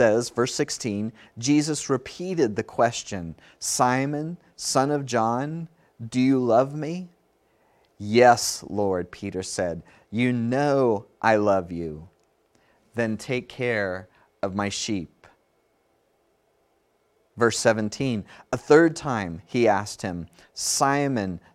verse 16 Jesus repeated the question Simon son of John do you love me yes lord peter said you know i love you then take care of my sheep verse 17 a third time he asked him Simon